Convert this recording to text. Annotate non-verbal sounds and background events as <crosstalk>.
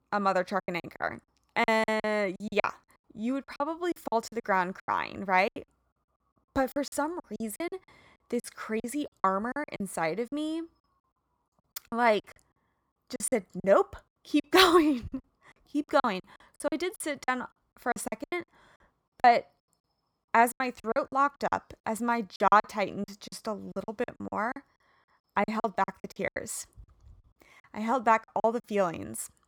a mother truck an anchor? And uh, yeah, you would probably fall to the ground crying, right? But for some reason, this crazy armor inside of me. Like, just said, nope, keep going, <laughs> keep going. So I did sit down for a second, but as my throat locked up, as my jaw tightened just a little bit more, I held back the tears. I held back all the feelings